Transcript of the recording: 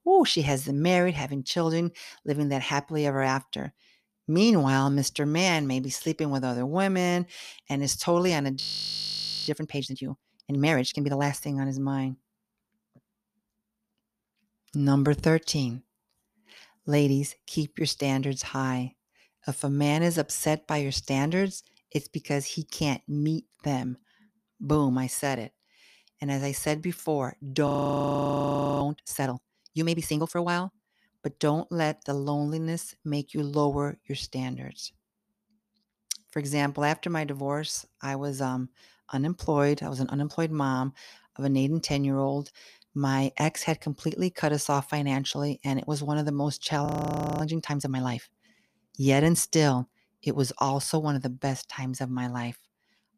oh she has them married having children living that happily ever after meanwhile mr man may be sleeping with other women and is totally on a different page than you and marriage can be the last thing on his mind. number thirteen ladies keep your standards high if a man is upset by your standards it's because he can't meet them boom i said it and as i said before don't settle you may be single for a while but don't let the loneliness make you lower your standards. for example after my divorce i was um, unemployed i was an unemployed mom of a an eight and ten year old my ex had completely cut us off financially and it was one of the most challenging times of my life yet and still it was also one of the best times of my life.